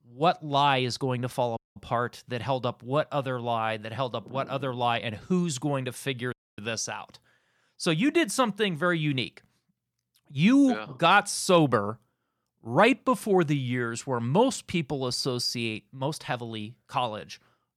what lie is going to fall apart that held up what other lie that held up what other lie and who's going to figure this out. So, you did something very unique. You yeah. got sober right before the years where most people associate most heavily college